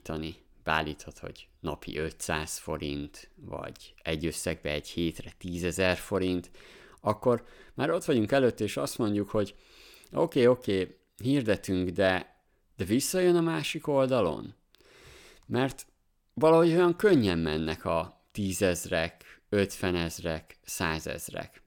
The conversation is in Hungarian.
beállíthatod, hogy napi 500 forint, vagy egy összegbe egy hétre 10.000 forint, akkor már ott vagyunk előtt, és azt mondjuk, hogy oké, okay, oké, okay, hirdetünk, de, de visszajön a másik oldalon mert valahogy olyan könnyen mennek a tízezrek, ötfenezrek, százezrek.